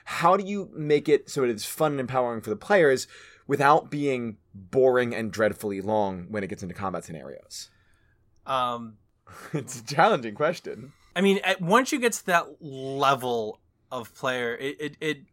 How do you make it so it is fun and empowering for the players, without being boring and dreadfully long when it gets into combat scenarios? Um... it's a challenging question i mean at, once you get to that level of player it it